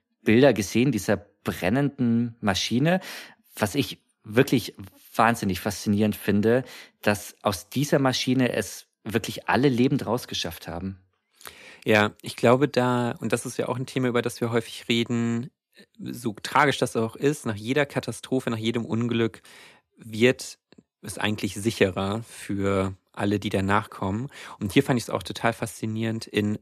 Bilder gesehen, dieser brennenden Maschine. Was ich wirklich wahnsinnig faszinierend finde, dass aus dieser Maschine es, wirklich alle lebend rausgeschafft haben. Ja, ich glaube da, und das ist ja auch ein Thema, über das wir häufig reden, so tragisch das auch ist, nach jeder Katastrophe, nach jedem Unglück wird es eigentlich sicherer für alle, die danach kommen. Und hier fand ich es auch total faszinierend. In